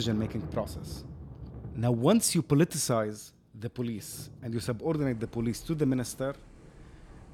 making process. Now, once you politicize the police and you subordinate the police to the minister,